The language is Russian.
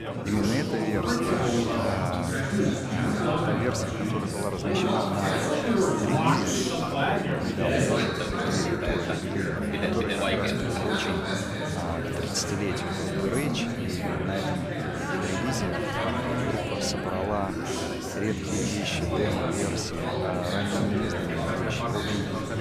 именно эта версия, это а, та версия, которая была размещена на релизе, который вот недавно вышел в преддверии тура юбилейного, и который как раз приурочен а, к 30-летию группы Rage, и на этом релизе э, группа собрала редкие вещи, демо-версии, э, ранее неизданные вещи. В общем,